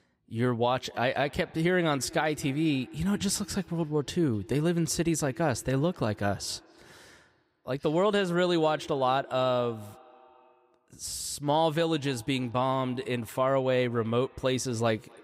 you're watching i i kept hearing on sky tv you know it just looks like world war two they live in cities like us they look like us like the world has really watched a lot of Small villages being bombed in faraway, remote places, like